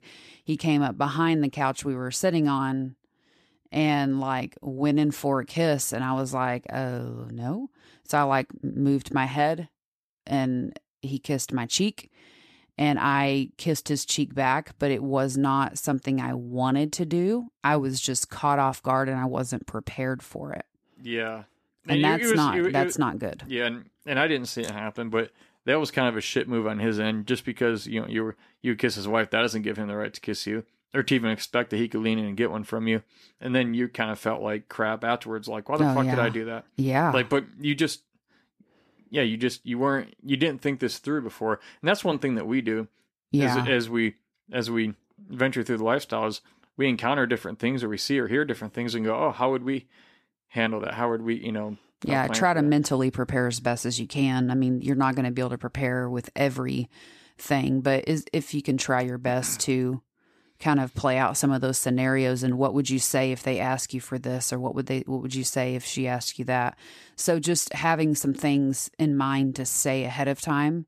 he came up behind the couch we were sitting on and like went in for a kiss. And I was like, oh no. So I like moved my head and he kissed my cheek and I kissed his cheek back, but it was not something I wanted to do. I was just caught off guard and I wasn't prepared for it. Yeah. And, and you, that's was, not was, that's was, not good. Yeah, and and I didn't see it happen, but that was kind of a shit move on his end, just because you know you were you would kiss his wife. That doesn't give him the right to kiss you, or to even expect that he could lean in and get one from you. And then you kind of felt like crap afterwards, like why the oh, fuck did yeah. I do that? Yeah, like but you just yeah, you just you weren't you didn't think this through before. And that's one thing that we do, yeah. as, as we as we venture through the lifestyles. we encounter different things or we see or hear different things and go, oh, how would we handle that. How would we, you know, Yeah, try to that? mentally prepare as best as you can. I mean, you're not gonna be able to prepare with every thing, but is if you can try your best to kind of play out some of those scenarios and what would you say if they ask you for this or what would they what would you say if she asked you that? So just having some things in mind to say ahead of time